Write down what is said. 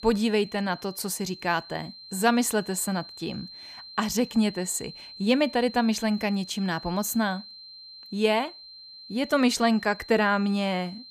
podívejte na to, co si říkáte, zamyslete se nad tím a řekněte si: Je mi tady ta myšlenka něčím nápomocná? Je? Je to myšlenka, která mě